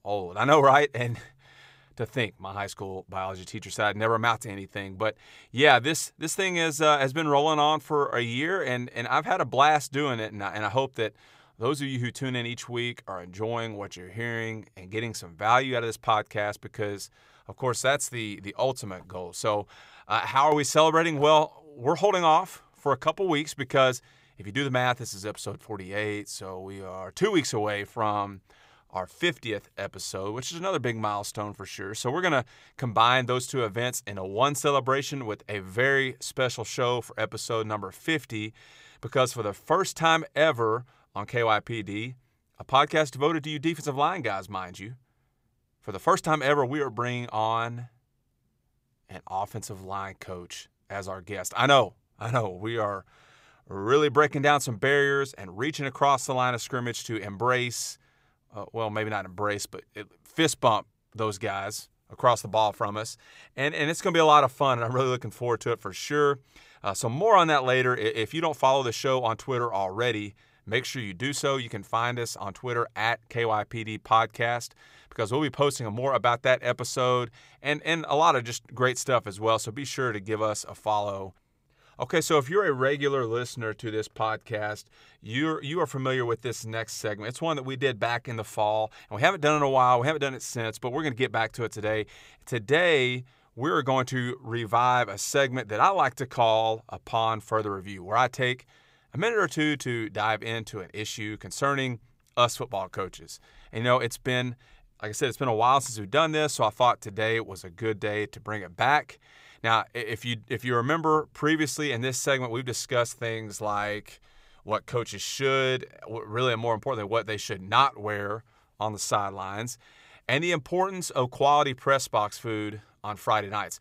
old i know right and to think my high school biology teacher said I'd never amount to anything but yeah this this thing has uh, has been rolling on for a year and and i've had a blast doing it and i, and I hope that those of you who tune in each week are enjoying what you're hearing and getting some value out of this podcast because of course that's the the ultimate goal so uh, how are we celebrating well we're holding off for a couple weeks because if you do the math this is episode 48 so we are two weeks away from our 50th episode which is another big milestone for sure so we're gonna combine those two events into one celebration with a very special show for episode number 50 because for the first time ever on KYPD, a podcast devoted to you defensive line guys, mind you. For the first time ever, we are bringing on an offensive line coach as our guest. I know, I know. We are really breaking down some barriers and reaching across the line of scrimmage to embrace uh, well, maybe not embrace, but fist bump those guys across the ball from us. And, and it's going to be a lot of fun, and I'm really looking forward to it for sure. Uh, so, more on that later. If you don't follow the show on Twitter already, Make sure you do so. You can find us on Twitter at KYPD Podcast because we'll be posting more about that episode and, and a lot of just great stuff as well. So be sure to give us a follow. Okay, so if you're a regular listener to this podcast, you're, you are familiar with this next segment. It's one that we did back in the fall and we haven't done it in a while. We haven't done it since, but we're going to get back to it today. Today, we're going to revive a segment that I like to call Upon Further Review, where I take a minute or two to dive into an issue concerning us football coaches and, you know it's been like i said it's been a while since we've done this so i thought today it was a good day to bring it back now if you, if you remember previously in this segment we've discussed things like what coaches should really and more importantly what they should not wear on the sidelines and the importance of quality press box food on friday nights